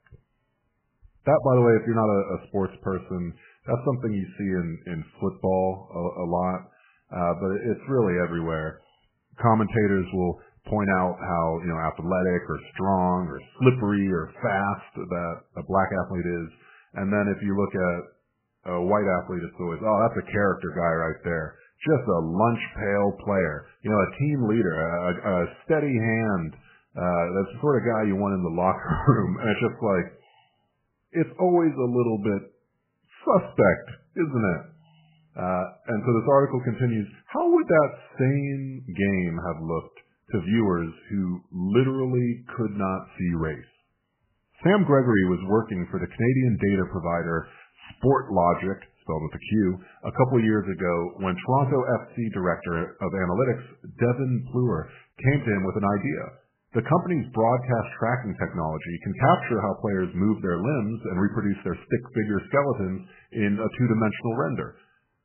That, by the way, if you're not a, a sports person, that's something you see in, in football a, a lot, uh, but it's really everywhere. Commentators will Point out how you know athletic or strong or slippery or fast that a black athlete is, and then if you look at a white athlete, it's always oh that's a character guy right there, just a lunch pail player, you know, a team leader, a, a steady hand. Uh, that's the sort of guy you want in the locker room, and it's just like it's always a little bit suspect, isn't it? Uh, and so this article continues. How would that same game have looked? To viewers who literally could not see race, Sam Gregory was working for the Canadian data provider SportLogic, spelled with a Q, a couple years ago when Toronto FC Director of Analytics Devin Pluer came to him with an idea. The company's broadcast tracking technology can capture how players move their limbs and reproduce their stick figure skeletons in a two dimensional render.